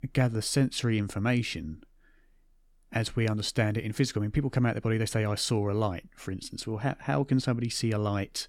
gather sensory information as we understand it in physical? I mean, people come out of the body, they say, I saw a light, for instance. Well, ha- how can somebody see a light